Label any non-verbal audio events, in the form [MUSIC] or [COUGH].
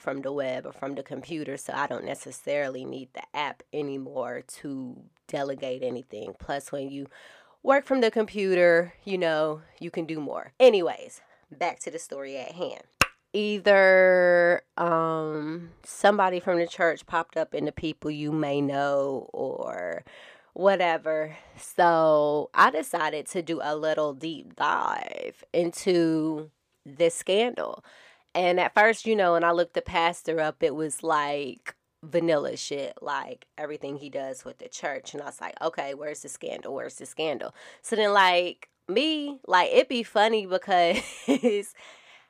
from the web or from the computer so i don't necessarily need the app anymore to delegate anything plus when you work from the computer you know you can do more anyways back to the story at hand Either um, somebody from the church popped up in the people you may know or whatever. So I decided to do a little deep dive into this scandal. And at first, you know, when I looked the pastor up, it was like vanilla shit, like everything he does with the church. And I was like, OK, where's the scandal? Where's the scandal? So then like me, like it'd be funny because... [LAUGHS]